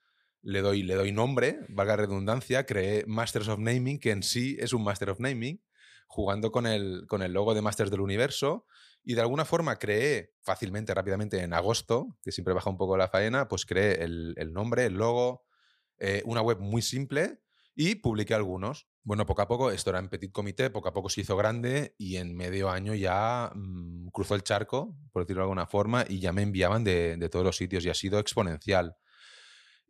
le doy, le doy nombre, valga la redundancia, creé Masters of Naming, que en sí es un Master of Naming, jugando con el, con el logo de Masters del Universo. Y de alguna forma creé fácilmente, rápidamente, en agosto, que siempre baja un poco la faena, pues creé el, el nombre, el logo, eh, una web muy simple y publiqué algunos. Bueno, poco a poco, esto era en Petit Comité, poco a poco se hizo grande y en medio año ya mmm, cruzó el charco, por decirlo de alguna forma, y ya me enviaban de, de todos los sitios y ha sido exponencial.